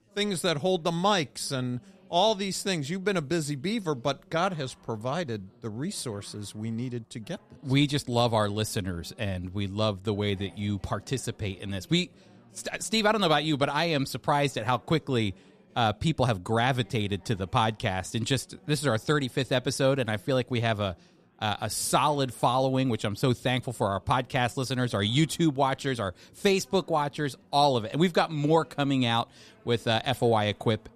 things that hold the mics and. All these things. You've been a busy beaver, but God has provided the resources we needed to get this. We just love our listeners, and we love the way that you participate in this. We, Steve, I don't know about you, but I am surprised at how quickly uh, people have gravitated to the podcast. And just this is our thirty-fifth episode, and I feel like we have a. Uh, a solid following, which I'm so thankful for, our podcast listeners, our YouTube watchers, our Facebook watchers, all of it, and we've got more coming out with uh, FOI Equip